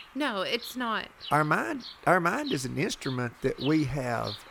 No, it's not. Our mind our mind is an instrument that we have.